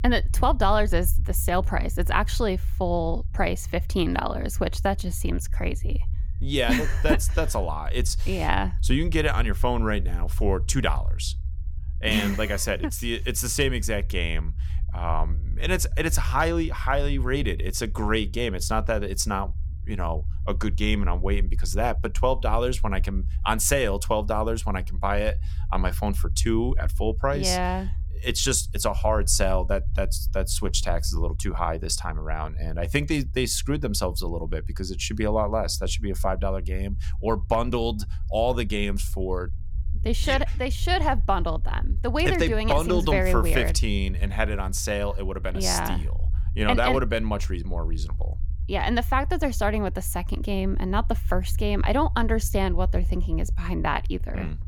and twelve dollars is the sale price it's actually full price fifteen dollars which that just seems crazy yeah that's that's a lot it's yeah so you can get it on your phone right now for two dollars. and like I said, it's the it's the same exact game. Um, and it's and it's highly, highly rated. It's a great game. It's not that it's not, you know, a good game and I'm waiting because of that, but twelve dollars when I can on sale, twelve dollars when I can buy it on my phone for two at full price. Yeah. It's just it's a hard sell. That that's that switch tax is a little too high this time around. And I think they they screwed themselves a little bit because it should be a lot less. That should be a five dollar game or bundled all the games for they should they should have bundled them the way they're if they doing it seems very weird. Bundled them for fifteen and had it on sale, it would have been a yeah. steal. You know and, that and, would have been much re- more reasonable. Yeah, and the fact that they're starting with the second game and not the first game, I don't understand what they're thinking is behind that either. Mm.